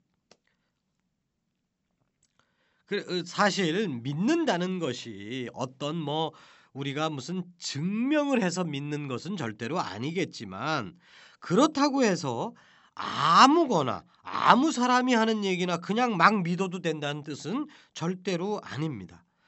사실 믿는다는 것이 어떤 뭐 우리가 무슨 증명을 해서 믿는 것은 절대로 아니겠지만 그렇다고 해서. 아무거나 아무 사람이 하는 얘기나 그냥 막 믿어도 된다는 뜻은 절대로 아닙니다.